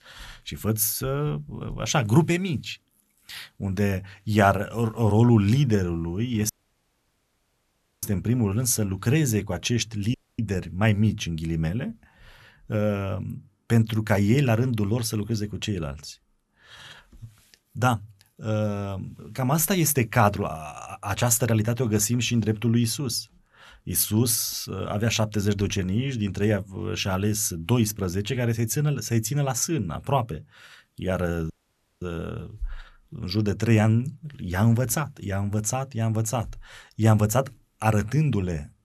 și făți așa, grupe mici. Unde, iar rolul liderului este în primul rând să lucreze cu acești lideri mai mici în ghilimele, uh, pentru ca ei, la rândul lor, să lucreze cu ceilalți. Da. Cam asta este cadrul. Această realitate o găsim și în dreptul lui Isus. Isus avea 70 de ucenici, dintre ei și-a ales 12 care să-i țină, țină la sân, aproape. Iar în jur de 3 ani i-a învățat, i-a învățat, i-a învățat. I-a învățat arătându-le,